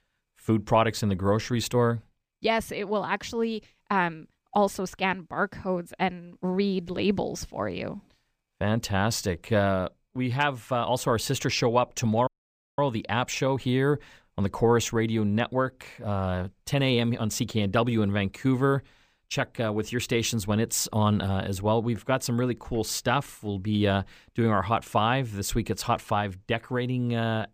food products in the grocery store? Yes, it will actually um, also scan barcodes and read labels for you. Fantastic. Uh, we have uh, also our sister show up tomorrow, the app show here on the Chorus Radio Network, uh, 10 a.m. on CKNW in Vancouver. Check uh, with your stations when it's on uh, as well. We've got some really cool stuff. We'll be uh, doing our Hot Five. This week it's Hot Five decorating